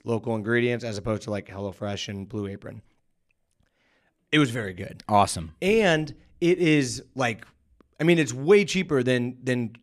local ingredients as opposed to like hello fresh and blue apron it was very good awesome and it is like, I mean, it's way cheaper than than